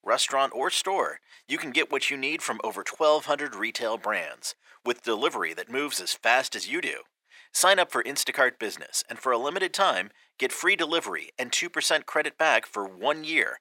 restaurant, or store, you can get what you need from over 1,200 retail brands with delivery that moves as fast as you do. Sign up for Instacart Business and for a limited time, Get free delivery and 2% credit back for 1 year